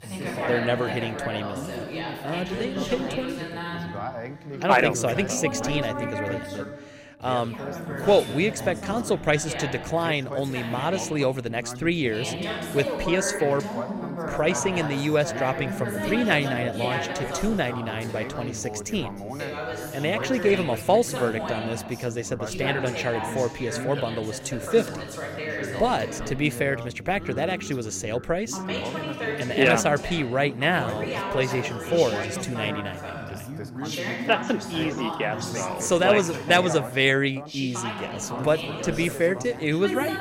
They're never hitting twenty million. Uh did they end up hitting twenty? I don't, I think, don't so. Think, I think so. I think sixteen, I think, is where they ended. Um quote, we expect console prices to decline only modestly over the next three years with PS4. Pricing in the US dropping from $399 at launch to $299 by 2016. And they actually gave him a false verdict on this because they said the standard uncharted four PS4 bundle was two fifty. But to be fair to Mr. Pactor, that actually was a sale price. And the yeah. MSRP right now of PlayStation 4 is $299.99. That's an easy guess though. So, so that like... was that was a very easy guess. But to be fair to who was